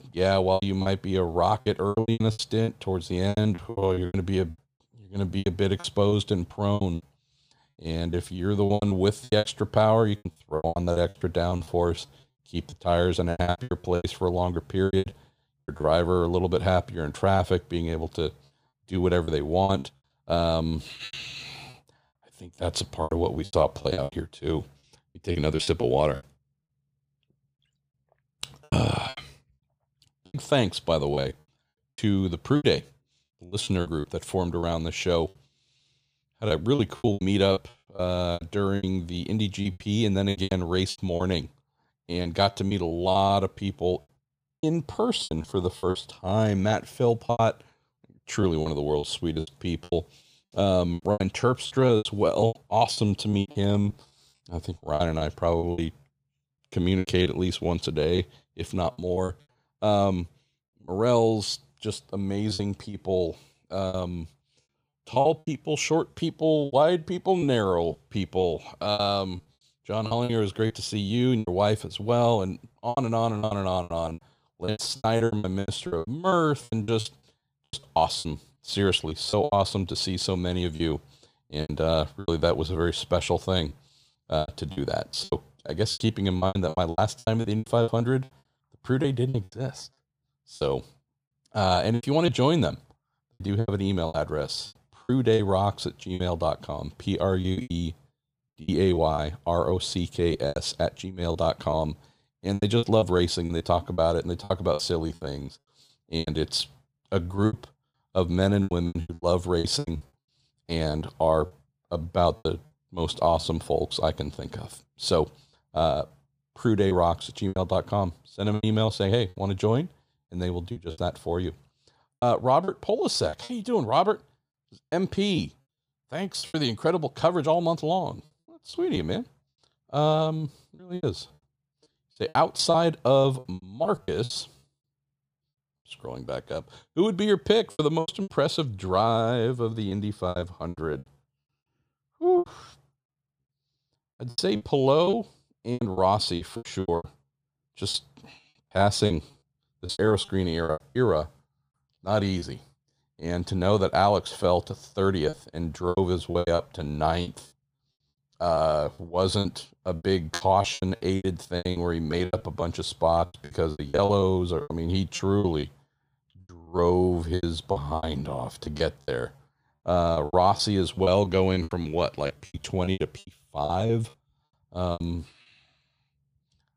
yeah while you might be a rocket early in a stint towards the end well oh, you're going to be a bit exposed and prone and if you're the one with the extra power you can throw on that extra downforce keep the tires in a happier place for a longer period. Your driver a little bit happier in traffic, being able to do whatever they want. Um, I think that's a part of what we saw play out here, too. Let me take another sip of water. Uh, big thanks, by the way, to the Prude, the listener group that formed around the show. Had a really cool meetup uh, during the Indy GP and then again, race morning, and got to meet a lot of people. In person for the first time, Matt Philpot, truly one of the world's sweetest people. Um, Ryan Terpstra as well, awesome to meet him. I think Ryan and I probably communicate at least once a day, if not more. Um, Morell's just amazing people. Um, tall people, short people, wide people, narrow people. Um, John Hollinger is great to see you and your wife as well, and on and on and on and on and on. Lance Snyder, my Minister of Mirth, and just just awesome. Seriously, so awesome to see so many of you. And uh really that was a very special thing uh to do that. So I guess keeping in mind that my last time at the Indy 500, the Prude Day didn't exist. So uh and if you want to join them, they do have an email address, Rocks at gmail.com, P-R-U-E-D-A-Y-R-O-C-K-S at gmail.com and they just love racing and they talk about it and they talk about silly things. And it's a group of men and women who love racing and are about the most awesome folks I can think of. So, crewdayrocks uh, at gmail.com. Send them an email, say, hey, want to join? And they will do just that for you. Uh, Robert Polasek. How you doing, Robert? He's MP, thanks for the incredible coverage all month long. That's sweet of you, man. Um, really is. Say outside of Marcus, scrolling back up, who would be your pick for the most impressive drive of the Indy Five Hundred? Whew! I'd say Pello and Rossi for sure. Just passing this arrow screen era era, not easy. And to know that Alex fell to thirtieth and drove his way up to 9th uh, wasn't. A big caution aided thing where he made up a bunch of spots because of yellows or I mean he truly drove his behind off to get there. Uh Rossi as well, going from what, like P twenty to P five? Um,